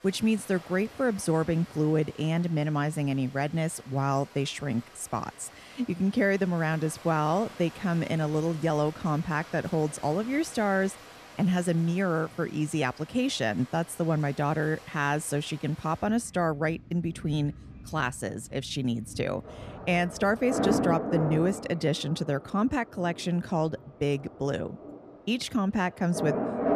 which means they're great for absorbing fluid and minimizing any redness while they shrink spots. You can carry them around as well. They come in a little yellow compact that holds all of your stars and has a mirror for easy application. That's the one my daughter has so she can pop on a star right in between classes if she needs to. And Starface just dropped the newest addition to their compact collection called Big Blue. Each compact comes with